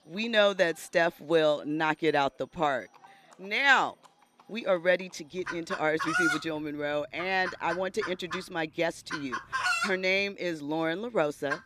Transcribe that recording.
we know that steph will knock it out the park now we are ready to get into rsvp with joan monroe and i want to introduce my guest to you her name is lauren larosa